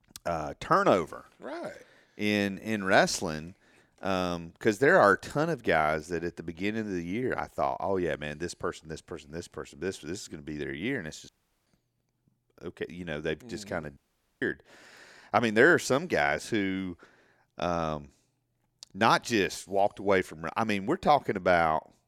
uh, turnover right. in in wrestling. Um, because there are a ton of guys that at the beginning of the year I thought, oh yeah, man, this person, this person, this person, this this is going to be their year, and it's just like, okay, you know, they've mm-hmm. just kind of disappeared. I mean, there are some guys who, um, not just walked away from. I mean, we're talking about